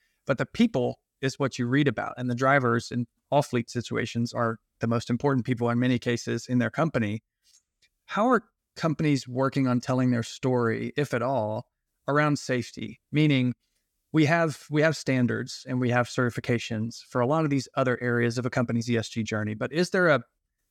But the people is what you read about, and the drivers in all fleet situations are the most important people in many cases in their company. How are companies working on telling their story, if at all, around safety? Meaning. We have we have standards and we have certifications for a lot of these other areas of a company's ESG journey, but is there a,